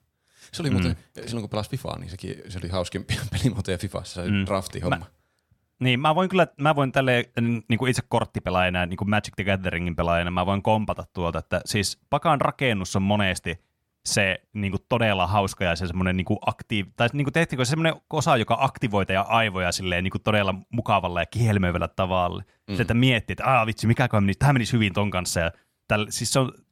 Se oli mm. muuta, silloin kun pelasi FIFAa, niin sekin, se oli hauskimpia ja FIFAssa, se mm. drafti homma. niin, mä voin kyllä, mä voin tälle niin kuin itse korttipelaajana, niin kuin Magic the Gatheringin pelaajana, mä voin kompata tuolta, että siis pakan rakennus on monesti se niin todella hauska ja se semmoinen niin aktiiv, tai se niin semmoinen osa, joka aktivoita ja aivoja silleen, niin todella mukavalla ja kihelmöivällä tavalla. Mm. Silloin, että miettii, että vitsi, mikä on meni, tämä menisi hyvin ton kanssa. Täl, siis se, on...